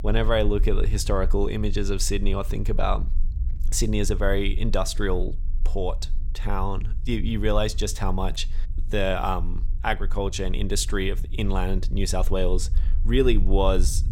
Whenever I look at the historical images of Sydney, or think about Sydney as a very industrial port town. You, you realize just how much the um, agriculture and industry of inland New South Wales really was